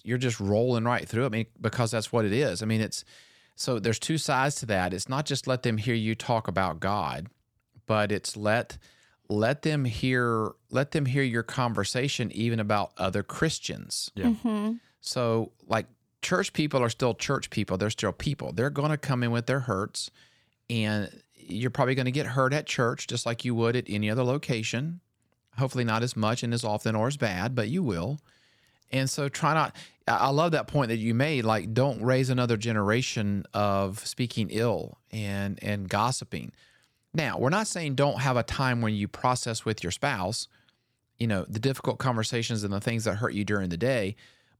you're just rolling right through it mean, because that's what it is i mean it's so there's two sides to that. It's not just let them hear you talk about God, but it's let let them hear let them hear your conversation even about other Christians. Yeah. Mm-hmm. So like church people are still church people. They're still people. They're going to come in with their hurts, and you're probably going to get hurt at church just like you would at any other location. Hopefully not as much and as often or as bad, but you will and so try not i love that point that you made like don't raise another generation of speaking ill and and gossiping now we're not saying don't have a time when you process with your spouse you know the difficult conversations and the things that hurt you during the day